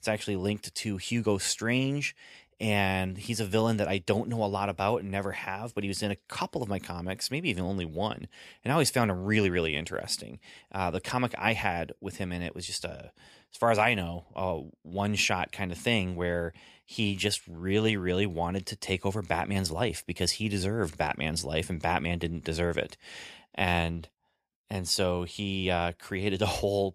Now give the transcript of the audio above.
it's actually linked to Hugo Strange. And he's a villain that I don't know a lot about and never have, but he was in a couple of my comics, maybe even only one, and I always found him really, really interesting. Uh, the comic I had with him in it was just a, as far as I know, a one shot kind of thing where he just really, really wanted to take over Batman's life because he deserved Batman's life and Batman didn't deserve it, and and so he uh, created a whole